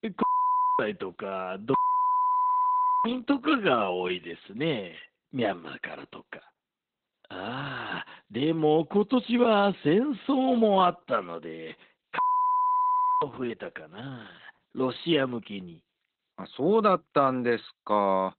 カーーとか、ドッピンとかが多いですね。ミャンマーからとか。ああでも今年は戦争もあったのでカッッカッカッカッカッカッカッカッカッカ